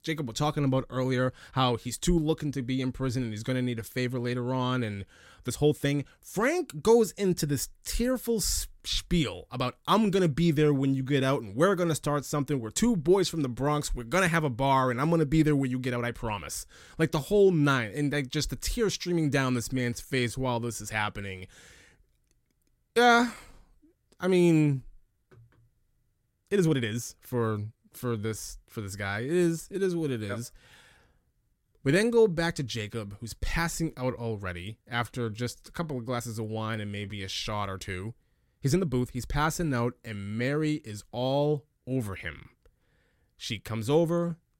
Jacob was talking about earlier how he's too looking to be in prison and he's going to need a favor later on and this whole thing Frank goes into this tearful spiel about I'm going to be there when you get out and we're going to start something we're two boys from the Bronx we're going to have a bar and I'm going to be there when you get out I promise like the whole night and like just the tears streaming down this man's face while this is happening yeah I mean it is what it is for for this for this guy it is it is what it is. Yep. We then go back to Jacob who's passing out already after just a couple of glasses of wine and maybe a shot or two. He's in the booth, he's passing out and Mary is all over him. She comes over,